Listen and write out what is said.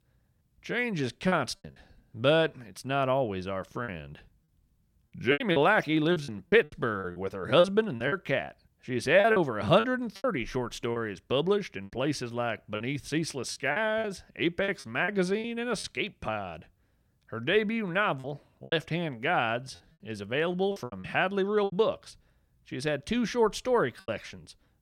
Change is constant, but it's not always our friend. Jamie Lackey lives in Pittsburgh with her husband and their cat. She's had over 130 short stories published in places like Beneath Ceaseless Skies, Apex Magazine, and Escape Pod. Her debut novel, Left-Hand Gods, is available from Hadley Real Books. She's had two short story collections